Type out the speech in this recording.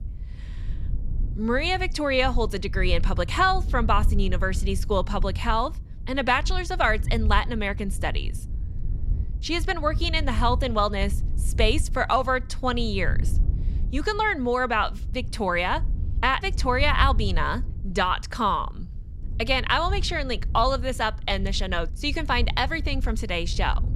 Maria Victoria holds a degree in public health from Boston University School of Public Health and a Bachelor's of Arts in Latin American Studies. She has been working in the health and wellness space for over 20 years. You can learn more about Victoria. At victoriaalbina.com. Again, I will make sure and link all of this up in the show notes so you can find everything from today's show.